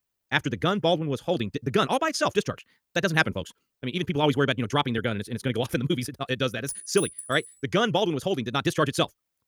after the gun Baldwin was holding the gun all by itself discharged. That doesn't happen, folks. I mean, even people always worry about, you know, dropping their gun and it's and it's gonna go off in the movies. It does that. It's silly. All right. The gun Baldwin was holding did not discharge itself.